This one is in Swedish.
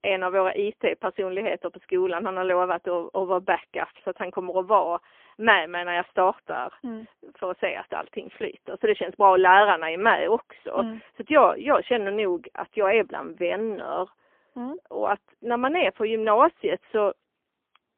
en av våra IT-personligheter på skolan han har lovat att, att vara backup så att han kommer att vara med mig när jag startar mm. för att se att allting flyter. Så det känns bra att lärarna är med också. Mm. Så att jag, jag känner nog att jag är bland vänner Mm. och att när man är på gymnasiet så,